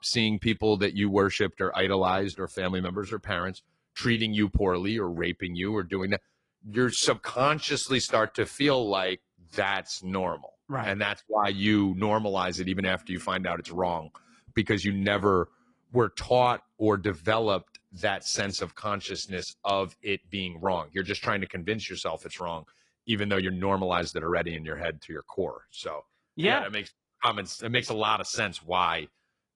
seeing people that you worshiped or idolized or family members or parents treating you poorly or raping you or doing that you're subconsciously start to feel like that's normal right. and that's why you normalize it even after you find out it's wrong because you never were taught or developed that sense of consciousness of it being wrong you're just trying to convince yourself it's wrong even though you're normalized it already in your head to your core, so yeah, it yeah, makes comments. Um, it makes a lot of sense why